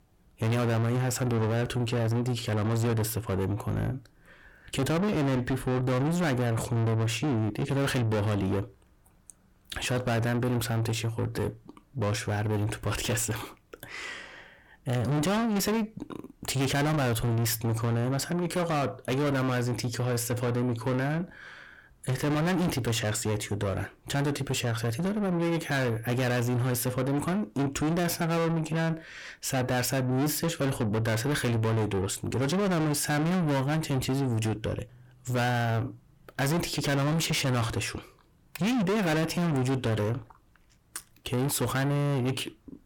یعنی آدمایی هستن دور و که از این تیک کلمه ها زیاد استفاده میکنن کتاب NLP for Dummies رو اگر خونده باشید یه کتاب خیلی باحالیه شاید بعدا بریم سمتش خورده باش ور بریم تو پادکست اونجا یه سری تیکه کلام براتون لیست میکنه مثلا میگه که آقا اگه آدم از این تیکه ها استفاده میکنن احتمالا این تیپ شخصیتی رو دارن چند تا دا تیپ شخصیتی داره و میگه که اگر از اینها استفاده میکن این تو این دست قرار میگیرن 100 درصد نیستش ولی خب با درصد خیلی بالایی درست میگه راجع به آدمای هم واقعا چند چیزی وجود داره و از این تیکه کلام ها میشه شناختشون یه ایده غلطی هم وجود داره که این سخن یک